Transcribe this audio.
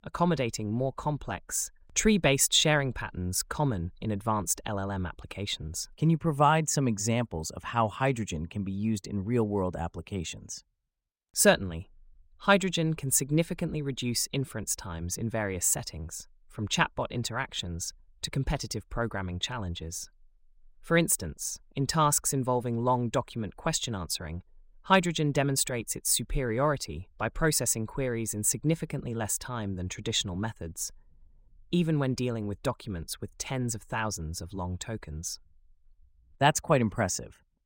accommodating more complex. Tree based sharing patterns common in advanced LLM applications. Can you provide some examples of how hydrogen can be used in real world applications? Certainly. Hydrogen can significantly reduce inference times in various settings, from chatbot interactions to competitive programming challenges. For instance, in tasks involving long document question answering, hydrogen demonstrates its superiority by processing queries in significantly less time than traditional methods. Even when dealing with documents with tens of thousands of long tokens. That's quite impressive.